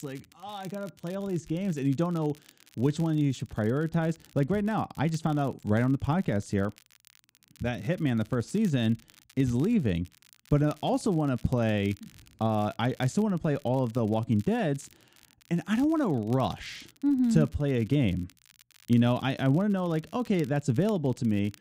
like, oh, I got to play all these games. And you don't know which one you should prioritize. Like right now, I just found out right on the podcast here that Hitman, the first season, is leaving. But I also want to play. Uh, I I still want to play all of the Walking Dead's, and I don't want to rush mm-hmm. to play a game. You know, I, I want to know like, okay, that's available to me.